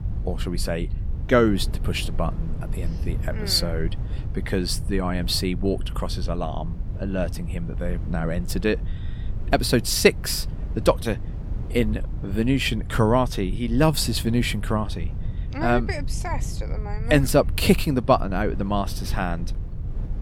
or shall we say Goes to push the button at the end of the episode mm. because the IMC walked across his alarm, alerting him that they have now entered it. Episode six the doctor in Venusian karate, he loves his Venusian karate. I'm um, a bit obsessed at the moment. Ends up kicking the button out of the master's hand